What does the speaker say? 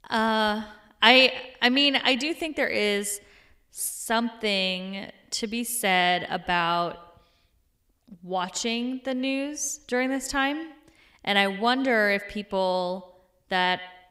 I I mean, I do think there is something to be said about watching the news during this time. And I wonder if people that,